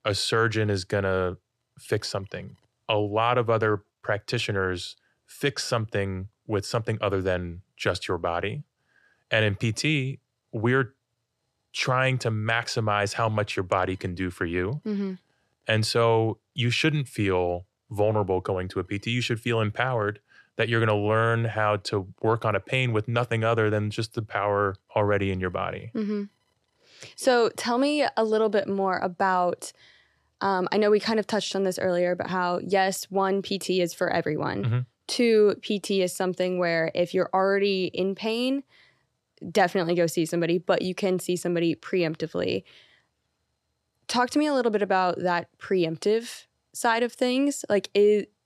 a surgeon is gonna fix something. A lot of other practitioners fix something with something other than just your body. And in PT, we're trying to maximize how much your body can do for you, mm-hmm. and so you shouldn't feel vulnerable going to a PT. You should feel empowered that you're going to learn how to work on a pain with nothing other than just the power already in your body. Mm-hmm. So, tell me a little bit more about. Um, I know we kind of touched on this earlier, but how? Yes, one PT is for everyone. Mm-hmm. Two PT is something where if you're already in pain definitely go see somebody but you can see somebody preemptively talk to me a little bit about that preemptive side of things like is,